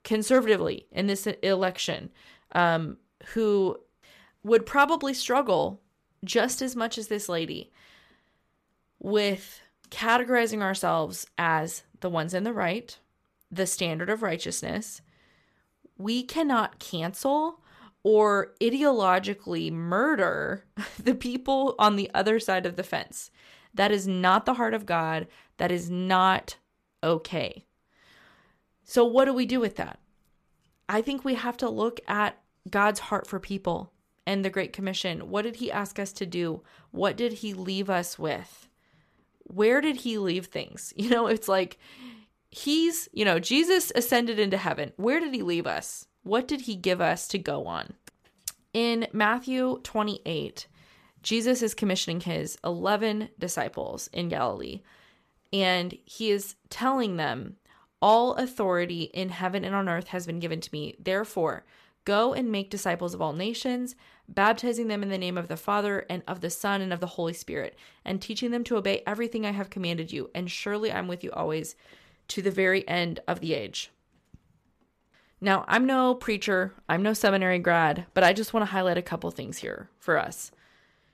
conservatively in this election. Um, who would probably struggle just as much as this lady with categorizing ourselves as the ones in the right. The standard of righteousness. We cannot cancel. Or ideologically murder the people on the other side of the fence. That is not the heart of God. That is not okay. So, what do we do with that? I think we have to look at God's heart for people and the Great Commission. What did he ask us to do? What did he leave us with? Where did he leave things? You know, it's like he's, you know, Jesus ascended into heaven. Where did he leave us? What did he give us to go on? In Matthew 28, Jesus is commissioning his 11 disciples in Galilee, and he is telling them, All authority in heaven and on earth has been given to me. Therefore, go and make disciples of all nations, baptizing them in the name of the Father, and of the Son, and of the Holy Spirit, and teaching them to obey everything I have commanded you. And surely I'm with you always to the very end of the age. Now, I'm no preacher, I'm no seminary grad, but I just want to highlight a couple things here for us.